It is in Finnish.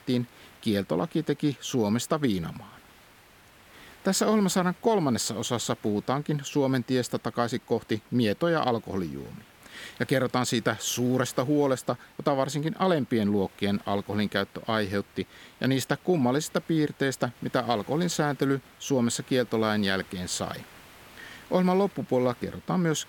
kieltolaki teki Suomesta viinamaan. Tässä ohjelmasarjan kolmannessa osassa puhutaankin Suomen tiestä takaisin kohti mietoja alkoholijuomia. Ja kerrotaan siitä suuresta huolesta, jota varsinkin alempien luokkien alkoholin käyttö aiheutti, ja niistä kummallisista piirteistä, mitä alkoholin sääntely Suomessa kieltolain jälkeen sai. Ohjelman loppupuolella kerrotaan myös